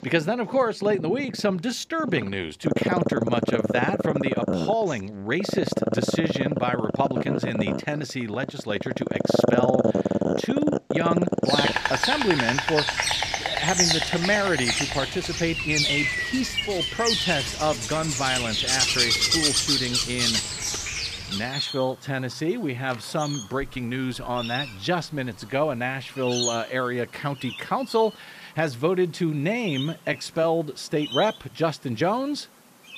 Because then, of course, late in the week, some disturbing news to counter much of that from the appalling racist decision by Republicans in the Tennessee legislature to expel two young black assemblymen for th- having the temerity to participate in a peaceful protest of gun violence after a school shooting in. Nashville, Tennessee. We have some breaking news on that. Just minutes ago, a Nashville uh, area county council has voted to name expelled state rep Justin Jones